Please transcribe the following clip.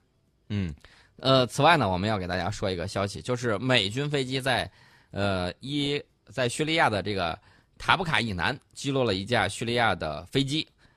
，嗯。呃，此外呢，我们要给大家说一个消息，就是美军飞机在，呃，一在叙利亚的这个塔布卡以南击落了一架叙利亚的飞机